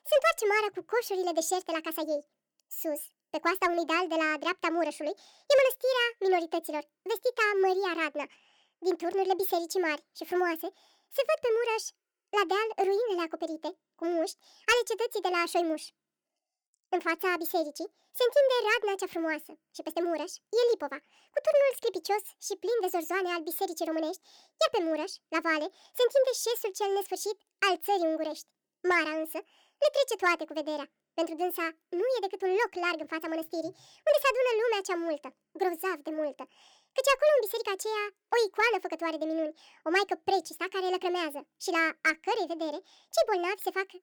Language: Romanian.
se întoarce Mara cu coșurile de deșerte la casa ei. Sus, pe coasta unui dal de la dreapta murășului, e mănăstirea minorităților, vestita Măria Radna. Din turnurile bisericii mari și frumoase, se văd pe murăș la deal ruinele acoperite cu mușchi ale cetății de la Șoimuș. În fața bisericii se întinde radna cea frumoasă și peste murăș e Lipova, cu turnul sclipicios și plin de zorzoane al bisericii românești, iar pe murăș, la vale, se întinde șesul cel nesfârșit al țării ungurești. Mara însă le trece toate cu vederea. Pentru dânsa nu e decât un loc larg în fața mănăstirii unde se adună lumea cea multă, grozav de multă, căci acolo în biserica aceea o icoană făcătoare de minuni, o maică precista care lăcrămează și la a cărei vedere cei bolnavi se fac